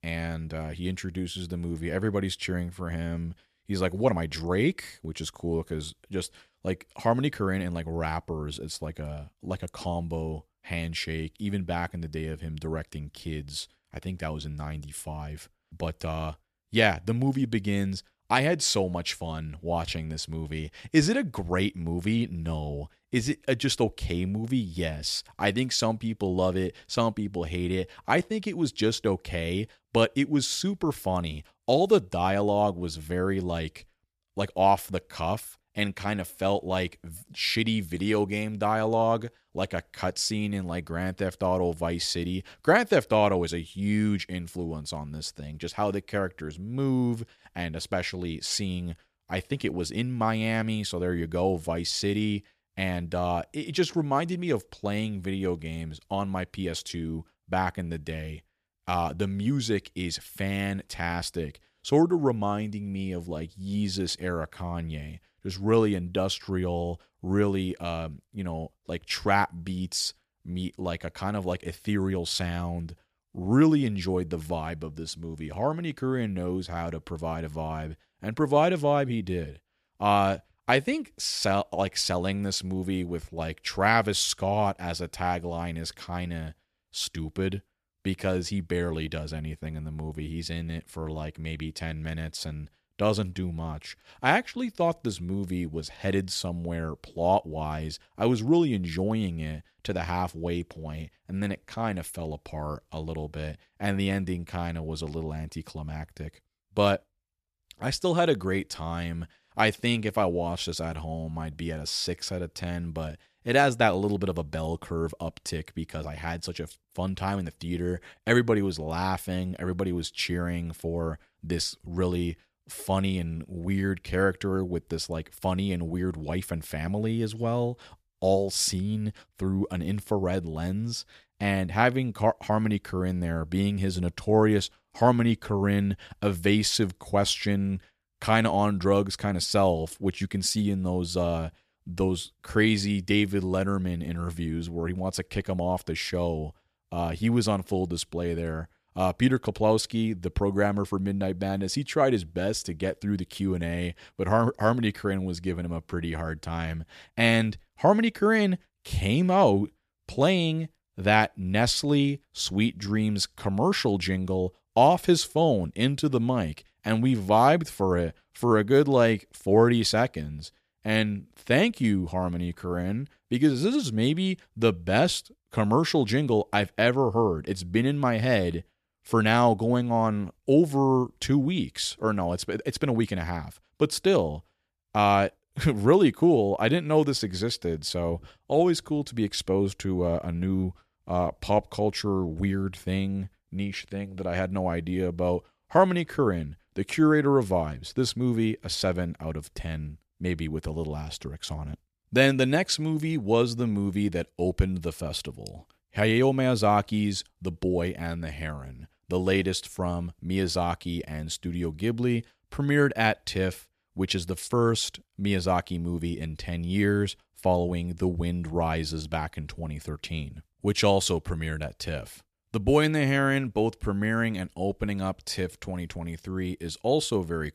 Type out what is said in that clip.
and uh, he introduces the movie. Everybody's cheering for him. He's like, "What am I, Drake?" Which is cool because just like Harmony Korine and like rappers, it's like a like a combo handshake. Even back in the day of him directing kids, I think that was in '95. But uh yeah, the movie begins. I had so much fun watching this movie. Is it a great movie? No. Is it a just okay movie? Yes. I think some people love it, some people hate it. I think it was just okay, but it was super funny. All the dialogue was very like like off the cuff. And kind of felt like shitty video game dialogue, like a cutscene in like Grand Theft Auto Vice City. Grand Theft Auto is a huge influence on this thing, just how the characters move, and especially seeing, I think it was in Miami. So there you go, Vice City. And uh, it just reminded me of playing video games on my PS2 back in the day. Uh, the music is fantastic, sort of reminding me of like Yeezus Era Kanye. Really industrial, really, um, you know, like trap beats meet like a kind of like ethereal sound. Really enjoyed the vibe of this movie. Harmony Korean knows how to provide a vibe and provide a vibe. He did. Uh, I think sell, like selling this movie with like Travis Scott as a tagline is kind of stupid because he barely does anything in the movie. He's in it for like maybe ten minutes and. Doesn't do much. I actually thought this movie was headed somewhere plot wise. I was really enjoying it to the halfway point, and then it kind of fell apart a little bit, and the ending kind of was a little anticlimactic. But I still had a great time. I think if I watched this at home, I'd be at a six out of 10, but it has that little bit of a bell curve uptick because I had such a fun time in the theater. Everybody was laughing, everybody was cheering for this really. Funny and weird character with this, like, funny and weird wife and family, as well, all seen through an infrared lens. And having Car- Harmony Corinne there, being his notorious Harmony Corinne evasive question, kind of on drugs kind of self, which you can see in those, uh, those crazy David Letterman interviews where he wants to kick him off the show. Uh, he was on full display there. Uh, Peter Koplowski, the programmer for Midnight Madness, he tried his best to get through the Q and A, but Har- Harmony Korine was giving him a pretty hard time. And Harmony Korine came out playing that Nestle Sweet Dreams commercial jingle off his phone into the mic, and we vibed for it for a good like forty seconds. And thank you, Harmony Korine, because this is maybe the best commercial jingle I've ever heard. It's been in my head. For now, going on over two weeks, or no, it's been a week and a half, but still, uh, really cool. I didn't know this existed, so always cool to be exposed to a, a new uh pop culture weird thing, niche thing that I had no idea about. Harmony Curran, the curator of vibes, this movie, a seven out of ten, maybe with a little asterisk on it. Then the next movie was the movie that opened the festival. Hayao Miyazaki's The Boy and the Heron, the latest from Miyazaki and Studio Ghibli, premiered at TIFF, which is the first Miyazaki movie in 10 years, following The Wind Rises back in 2013, which also premiered at TIFF. The Boy and the Heron, both premiering and opening up TIFF 2023, is also very